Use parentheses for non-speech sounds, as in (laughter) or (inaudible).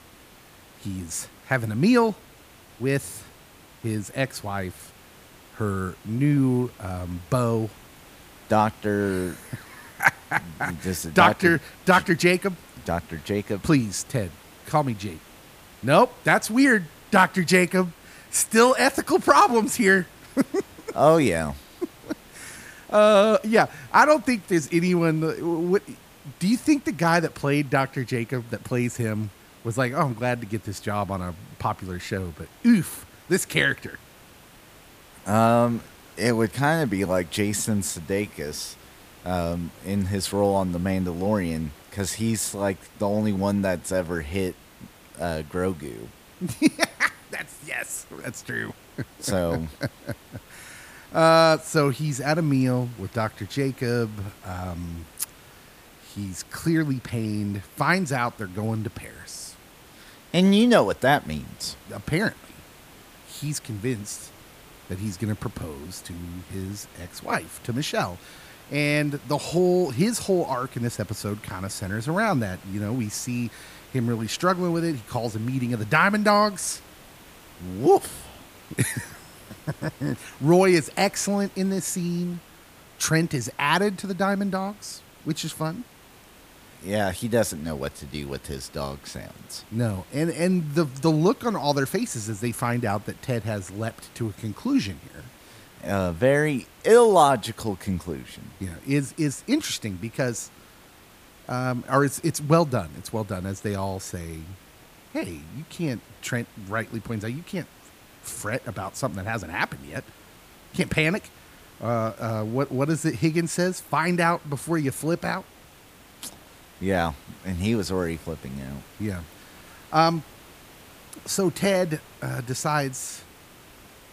He's having a meal with his ex-wife, her new um beau. Doctor (laughs) Doctor Dr. Jacob. Doctor Jacob. Please, Ted, call me Jake. Nope. That's weird, Dr. Jacob. Still ethical problems here. (laughs) oh yeah. Uh, yeah, I don't think there's anyone. What do you think the guy that played Doctor Jacob that plays him was like? Oh, I'm glad to get this job on a popular show, but oof, this character. Um, it would kind of be like Jason Sudeikis, um, in his role on The Mandalorian, because he's like the only one that's ever hit uh, Grogu. (laughs) that's yes, that's true. So. (laughs) Uh so he's at a meal with Dr. Jacob um he's clearly pained finds out they're going to Paris and you know what that means apparently he's convinced that he's going to propose to his ex-wife to Michelle and the whole his whole arc in this episode kind of centers around that you know we see him really struggling with it he calls a meeting of the Diamond Dogs woof (laughs) Roy is excellent in this scene. Trent is added to the Diamond Dogs, which is fun. Yeah, he doesn't know what to do with his dog sounds. No, and, and the the look on all their faces as they find out that Ted has leapt to a conclusion here. A very illogical conclusion. Yeah, is is interesting because um, or it's it's well done. It's well done as they all say, hey, you can't, Trent rightly points out, you can't fret about something that hasn't happened yet. can't panic uh, uh, what what is it Higgins says? find out before you flip out Yeah and he was already flipping out. yeah um so Ted uh, decides